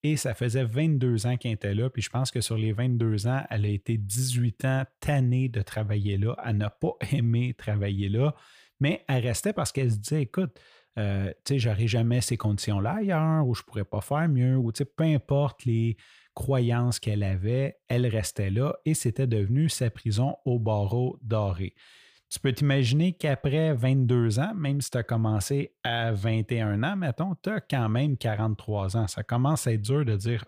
et ça faisait 22 ans qu'elle était là. Puis je pense que sur les 22 ans, elle a été 18 ans tannée de travailler là. Elle n'a pas aimé travailler là, mais elle restait parce qu'elle se disait « Écoute, euh, j'aurais jamais ces conditions-là ailleurs, ou je ne pourrais pas faire mieux, ou t'sais, peu importe les croyances qu'elle avait, elle restait là et c'était devenu sa prison au barreau doré. Tu peux t'imaginer qu'après 22 ans, même si tu as commencé à 21 ans, mettons, tu as quand même 43 ans. Ça commence à être dur de dire